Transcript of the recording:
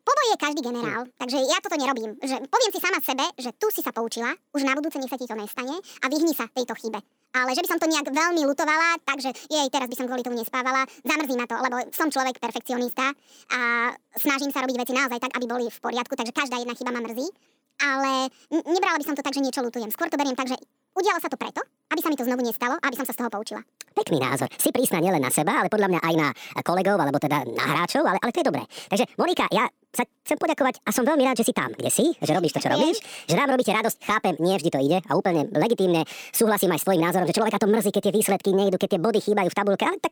Poboj je každý generál, takže ja toto nerobím. Že poviem si sama sebe, že tu si sa poučila, už na budúce nech sa ti to nestane a vyhni sa tejto chybe. Ale že by som to nejak veľmi lutovala, takže jej teraz by som kvôli tomu nespávala, zamrzí ma to, lebo som človek perfekcionista a snažím sa robiť veci naozaj tak, aby boli v poriadku, takže každá jedna chyba ma mrzí. Ale nebrala by som to tak, že niečo lutujem. Skôr to beriem tak, že udialo sa to preto, aby sa mi to znovu nestalo a aby som sa z toho poučila. Pekný názor. Si prísna nielen na seba, ale podľa mňa aj na kolegov, alebo teda na hráčov, ale, ale to je dobré. Takže Monika, ja sa chcem poďakovať a som veľmi rád, že si tam, kde si, že robíš to, čo robíš, že nám robíte radosť, chápem, nie vždy to ide a úplne legitímne súhlasím aj s tvojim názorom, že človeka to mrzí, keď tie výsledky nejdu, keď tie body chýbajú v tabulke, ale tak